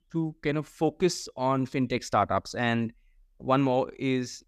to kind of focus on fintech startups? And one more is, uh,